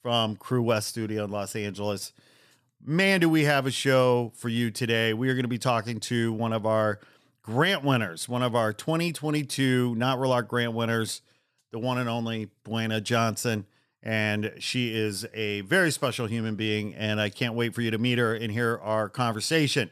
from Crew West Studio in Los Angeles. Man, do we have a show for you today. We are going to be talking to one of our grant winners, one of our 2022 Not Real Art grant winners. The one and only Buena Johnson, and she is a very special human being. And I can't wait for you to meet her and hear our conversation.